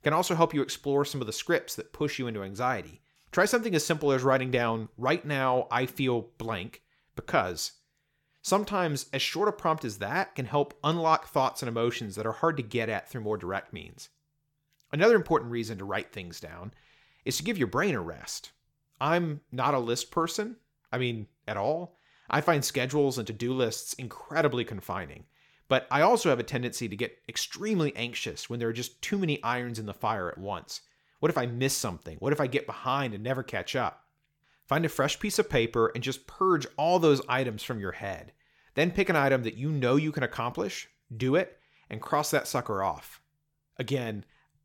can also help you explore some of the scripts that push you into anxiety. Try something as simple as writing down, right now I feel blank, because. Sometimes as short a prompt as that can help unlock thoughts and emotions that are hard to get at through more direct means. Another important reason to write things down is to give your brain a rest i'm not a list person i mean at all i find schedules and to-do lists incredibly confining but i also have a tendency to get extremely anxious when there are just too many irons in the fire at once what if i miss something what if i get behind and never catch up find a fresh piece of paper and just purge all those items from your head then pick an item that you know you can accomplish do it and cross that sucker off again